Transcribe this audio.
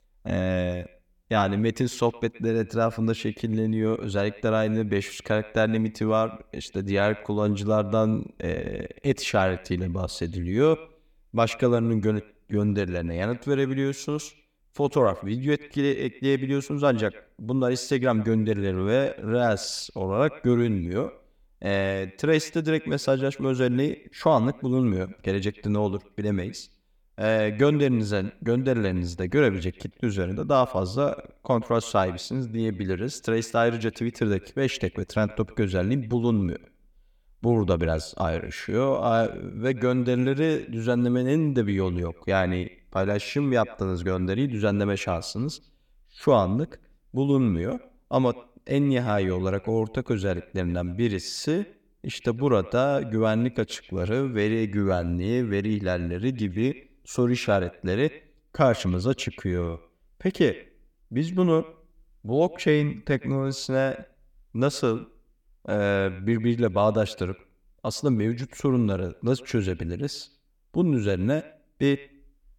Ee, yani metin sohbetleri etrafında şekilleniyor. Özellikler aynı. 500 karakter limiti var. İşte Diğer kullanıcılardan e, et işaretiyle bahsediliyor. Başkalarının gönderilerine yanıt verebiliyorsunuz. Fotoğraf, video etkili ekleyebiliyorsunuz. Ancak bunlar Instagram gönderileri ve Reels olarak görünmüyor... E, Trace'de direkt mesajlaşma özelliği şu anlık bulunmuyor gelecekte ne olur bilemeyiz e, gönderilerinizi de görebilecek kitle üzerinde daha fazla kontrol sahibisiniz diyebiliriz Trace'de ayrıca Twitter'daki hashtag ve trend topik özelliği bulunmuyor burada biraz ayrışıyor e, ve gönderileri düzenlemenin de bir yolu yok yani paylaşım yaptığınız gönderiyi düzenleme şansınız şu anlık bulunmuyor ama en nihai olarak ortak özelliklerinden birisi işte burada güvenlik açıkları, veri güvenliği, veri ihlalleri gibi soru işaretleri karşımıza çıkıyor. Peki biz bunu blockchain teknolojisine nasıl e, birbiriyle bağdaştırıp aslında mevcut sorunları nasıl çözebiliriz? Bunun üzerine bir